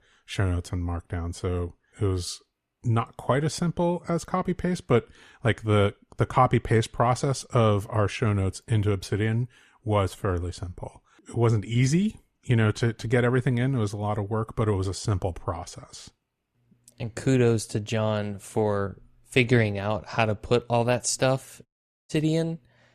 show notes in Markdown. So it was not quite as simple as copy paste, but like the, the copy paste process of our show notes into Obsidian. Was fairly simple. It wasn't easy, you know, to, to get everything in. It was a lot of work, but it was a simple process. And kudos to John for figuring out how to put all that stuff Obsidian